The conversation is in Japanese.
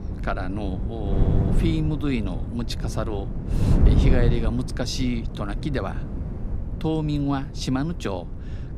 からのおフィームドゥイの持ちかさる日帰りが難しいとなきでは島民は島の町